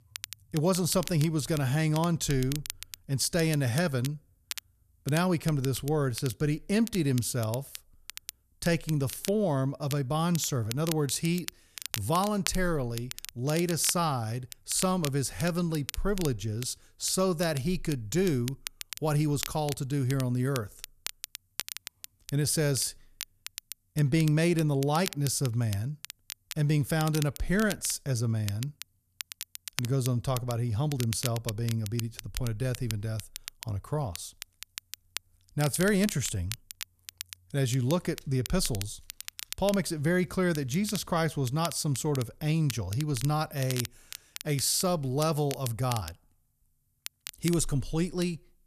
it wasn't something he was going to hang on to and stay in the heaven but now we come to this word it says but he emptied himself. Taking the form of a bond servant. In other words, he voluntarily laid aside some of his heavenly privileges so that he could do what he was called to do here on the earth. And it says, and being made in the likeness of man, and being found in appearance as a man, and it goes on to talk about he humbled himself by being obedient to the point of death, even death on a cross. Now it's very interesting as you look at the epistles, paul makes it very clear that jesus christ was not some sort of angel. he was not a, a sub-level of god. he was completely